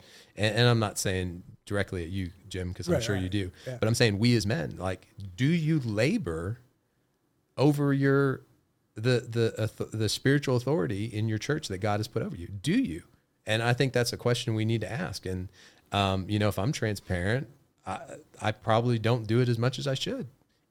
And, and I'm not saying directly at you, Jim, because I'm right, sure right. you do. Yeah. But I'm saying we as men, like, do you labor over your the the uh, the spiritual authority in your church that God has put over you? Do you? And I think that's a question we need to ask. And um, you know, if I'm transparent, I, I probably don't do it as much as I should.